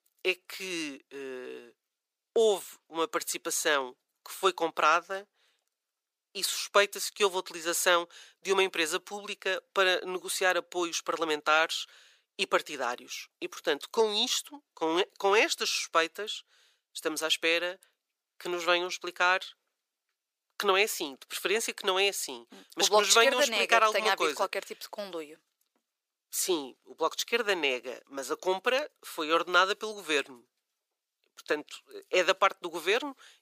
é que houve uma participação que foi comprada e suspeita-se que houve a utilização de uma empresa pública para negociar apoios parlamentares. E partidários, e portanto, com isto, com, com estas suspeitas, estamos à espera que nos venham explicar que não é assim, de preferência, que não é assim, mas o bloco que nos de venham esquerda explicar nega alguma que Tem havido qualquer tipo de conduio, sim. O Bloco de Esquerda nega, mas a compra foi ordenada pelo governo, portanto, é da parte do Governo